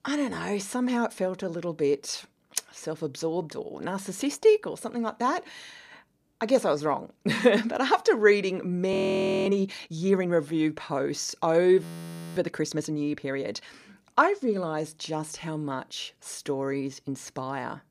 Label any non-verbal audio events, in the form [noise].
I don't know, somehow it felt a little bit self absorbed or narcissistic or something like that. I guess I was wrong. [laughs] But after reading many year in review posts over the Christmas and year period, I realized just how much stories inspire.